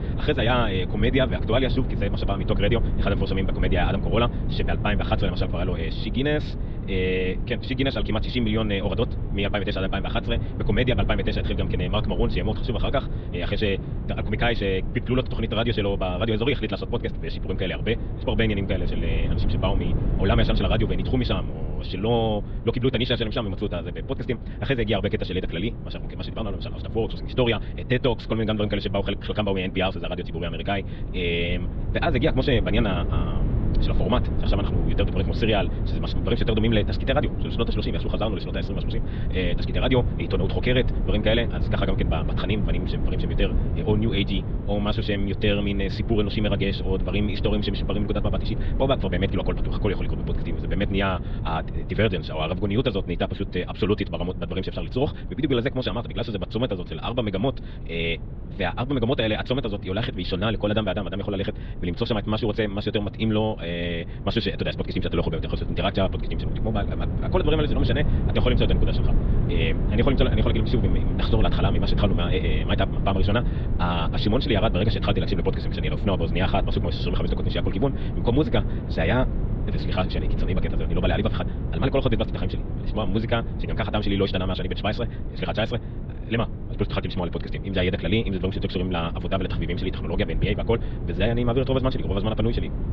אחרי זה היה אה, קומדיה ואקטואליה שוב כי זה מה שבא מתוך רדיו אחד המפורשמים בקומדיה היה אדם קורולה שב-2011 למשל כבר היה לו אה, שי גינס אה, כן שי גינס על כמעט 60 מיליון הורדות אה, מ-2009 עד 2011 בקומדיה ב-2009 התחיל גם כן אה, מרק מרון שיהיה מאוד חשוב אחר כך אה, אחרי ש... על קומיקאי שפיתלו לו את תוכנית הרדיו שלו ברדיו האזורי החליט לעשות פודקאסט ויש סיפורים כאלה הרבה יש פה הרבה עניינים כאלה של אנשים שבאו מהעולם הישן של הרדיו וניתחו משם או שלא לא קיבלו את הנישה שלהם שם ומצאו את זה בפודקאסטים. אחרי זה הגיע הרבה קטע של עד הכללי מה שאנחנו מה שדיברנו עליו למשל האושטר פורקס עושים היסטוריה תטוקס כל מיני גם דברים כאלה שבאו חלק חלקם באו מ NPR שזה הרדיו הציבורי האמריקאי. ואז הגיע, כמו שבעניין ה, ה, של הפורמט, שעכשיו אנחנו יותר בדברים כמו סיריאל, שזה מש, דברים שיותר דומים לתשקיטי רדיו של שנות ה-30, איכשהו חזרנו לשנות ה-20 וה-30, תשקיטי רדיו, עיתונאות חוקרת, דברים כאלה, אז ככה גם כן בתכנים, דברים, דברים שהם יותר או ניו אייגי, או משהו שהם יותר מין סיפור אנושי מרגש, או דברים היסטוריים שמשופרים מנקודת מבט אישית. פה בא כבר באמת כאילו הכל פתוח, הכל יכול לקרות בפודקאסטים, וזה באמת נהיה, הדיוורג'נס, או הרבגוניות הזאת, נהייתה פשוט אבסולוטית ברמות, בדברים שאפשר לצרוך. ובדיוק בגלל זה, כמו שאמרת, בגלל שזה בצומת הזאת של ארבע מגמות, והארבע מגמות האלה הצומת הזאת היא הולכת והיא שונה לכל אדם ואדם אדם יכול ללכת ולמצוא שם את מה שהוא רוצה מה שיותר מתאים לו אה, משהו שאתה יודע יש פודקאסטים שאתה לא יכול באמת יכול לעשות אינטראקציה פודקאסטים שלא בדיוק כמו ב... כל הדברים האלה זה לא משנה אתה יכול למצוא את הנקודה שלך. אה, אני יכול למצוא אני יכול להגיד להם שוב אם, אם נחזור להתחלה ממה שהתחלנו מה, אה, אה, מה הייתה הפעם הראשונה. השימון שלי ירד ברגע שהתחלתי להקשיב לפודקאסים כשאני על לא אופנוע באוזניה אחת משהו כמו 25 דקות נשיאה כל כיוון במקום מוזיקה זה היה וסליחה שאני קיצוני בקטע הזה אני לא בא להעליב אף אחד על מה לכל אופנועות בזבזתי את החיים שלי על לשמוע מוזיקה שגם ככה טעם שלי לא השתנה מאז שאני בן 17 סליחה 19 למה. אז פשוט התחלתי לשמוע לפודקאסטים אם זה הידע כללי אם זה דברים שיותר קשורים לעבודה ולתחביבים שלי טכנולוגיה ו-NBA והכל וזה אני מעביר את רוב הזמן שלי רוב הזמן הפנוי שלי